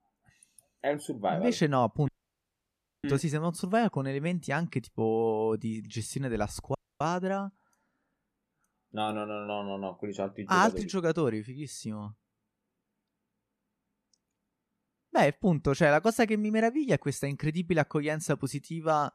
È un survival. Invece no, appunto, mm. sì, è un survival con elementi anche tipo di gestione della squadra. No, no, no, no, no, no, quelli sono altri, ah, giocatori. altri giocatori, fighissimo. Beh, appunto, cioè la cosa che mi meraviglia è questa incredibile accoglienza positiva